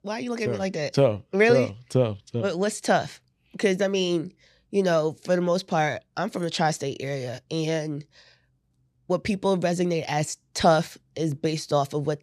why are you looking tough. at me like that? Tough, really tough. But tough. Tough. what's tough? Because I mean, you know, for the most part, I'm from the tri state area, and what people resonate as tough is based off of what